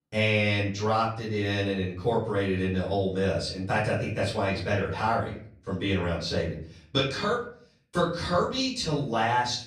And dropped it in and incorporated it into Ole Miss. In fact, I think that's why he's better at hiring from being around Saban. But Kirby, for Kirby to last